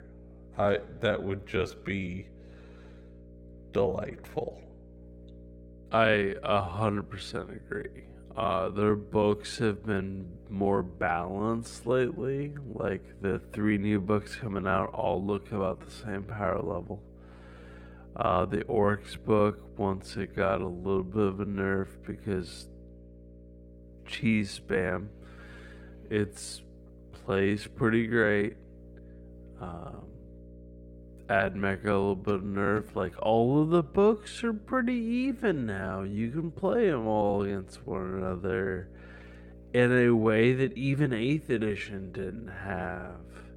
I, that would just be delightful. I 100% agree. Uh, their books have been more balanced lately. Like the three new books coming out all look about the same power level. Uh, the Orcs book, once it got a little bit of a nerf because cheese spam, it plays pretty great. Um, Admech got a little bit of a nerf. Like all of the books are pretty even now. You can play them all against one another in a way that even 8th edition didn't have